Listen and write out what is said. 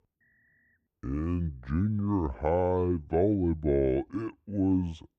in junior high volleyball it was